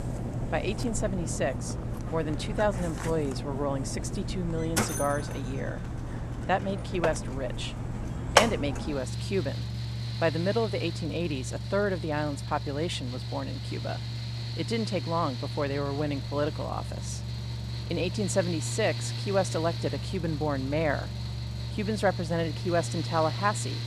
more than 2,000 employees were rolling 62 million cigars a year. That made Key West rich. And it made Key West Cuban. By the middle of the 1880s, a third of the island's population was born in Cuba. It didn't take long before they were winning political office in eighteen seventy six key west elected a cuban-born mayor cubans represented key west in tallahassee